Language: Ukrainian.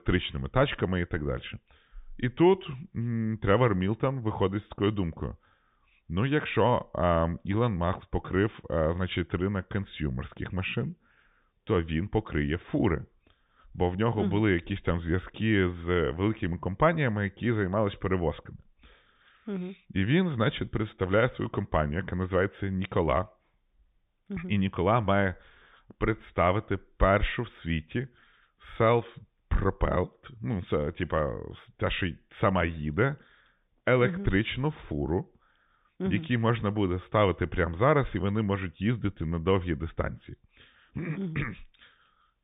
тачками і так далі. І тут Тревор Мілтон виходить з такою думкою: Ну якщо Ілон Маск покрив значить ринок консюмерських машин. То він покриє фури, бо в нього uh-huh. були якісь там зв'язки з великими компаніями, які займалися перевозками. Uh-huh. І він, значить, представляє свою компанію, яка називається Нікола. Uh-huh. І Нікола має представити першу в світі self-propelled, ну, типа що сама їде, електричну uh-huh. фуру, uh-huh. яку можна буде ставити прямо зараз, і вони можуть їздити на довгі дистанції. —